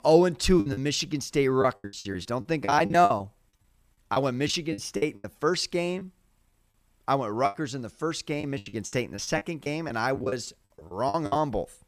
0 2 in the Michigan State Ruckers series. Don't think I know. I went Michigan State in the first game. I went Ruckers in the first game, Michigan State in the second game, and I was wrong on both.